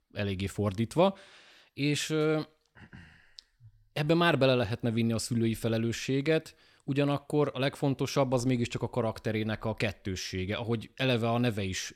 eléggé fordítva, és ebbe már bele lehetne vinni a szülői felelősséget, ugyanakkor a legfontosabb az mégiscsak a karakterének a kettőssége, ahogy eleve a neve is